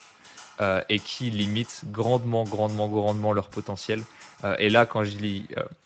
et qui limitent grandement, grandement, grandement leur potentiel. Euh, et là, quand je dis